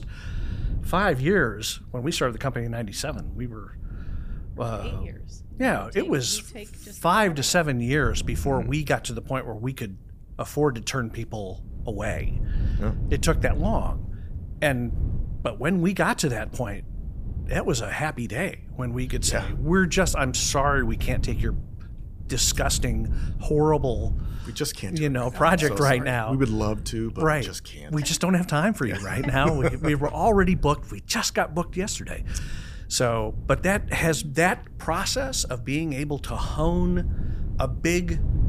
5 years when we started the company in 97 we were uh Eight years you yeah take, it was 5 to 7 years before mm-hmm. we got to the point where we could afford to turn people away yeah. it took that long and but when we got to that point, that was a happy day when we could say yeah. we're just. I'm sorry, we can't take your disgusting, horrible. We just can't. Do you know, it right project so right now. We would love to, but right. we just can't. We just don't have time for you yeah. right now. We we were already booked. We just got booked yesterday. So, but that has that process of being able to hone a big